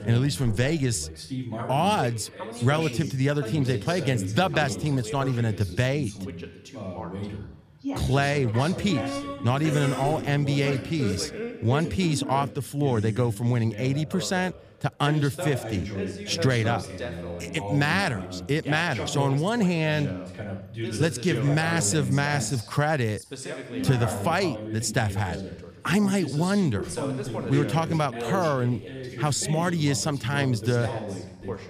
and at least from vegas odds relative to the other teams they play against the best team it's not even a debate clay one piece not even an all nba piece one piece off the floor they go from winning 80% to under 50 straight up it matters. It matters. So on one hand, let's give massive, massive credit to the fight that Steph had. I might wonder. We were talking about Kerr and how smart he is sometimes to